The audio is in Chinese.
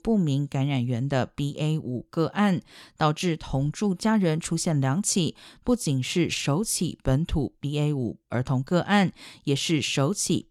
不明感染源的 BA 五个案，导致同住家人出现两起，不仅是首起本土 BA 五儿童个案，也是首起